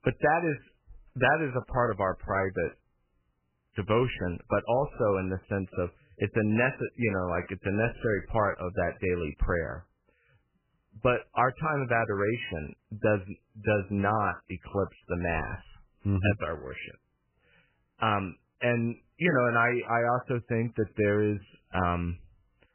But that is that is a part of our private devotion. But also in the sense of it's a nesse- you know like it's a necessary part of that daily prayer but our time of adoration does does not eclipse the mass mm-hmm. as our worship um and you know and i i also think that there is um